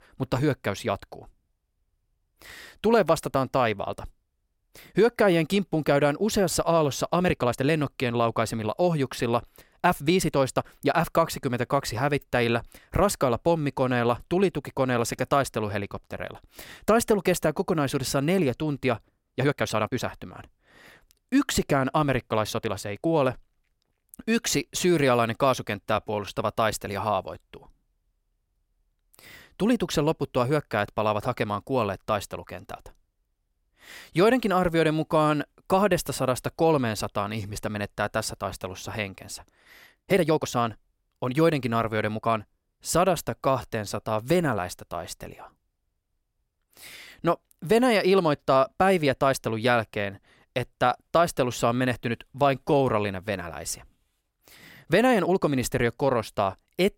mutta hyökkäys jatkuu. Tulee vastataan taivaalta. Hyökkääjien kimppuun käydään useassa aallossa amerikkalaisten lennokkien laukaisemilla ohjuksilla, F-15 ja F-22 hävittäjillä, raskailla pommikoneilla, tulitukikoneilla sekä taisteluhelikoptereilla. Taistelu kestää kokonaisuudessaan neljä tuntia ja hyökkäys saadaan pysähtymään. Yksikään amerikkalaissotilas ei kuole. Yksi syyrialainen kaasukenttää puolustava taistelija haavoittuu. Tulituksen loputtua hyökkäät palaavat hakemaan kuolleet taistelukentältä. Joidenkin arvioiden mukaan 200-300 ihmistä menettää tässä taistelussa henkensä. Heidän joukossaan on joidenkin arvioiden mukaan 100-200 venäläistä taistelijaa. No, Venäjä ilmoittaa päiviä taistelun jälkeen, että taistelussa on menehtynyt vain kourallinen venäläisiä. Venäjän ulkoministeriö korostaa,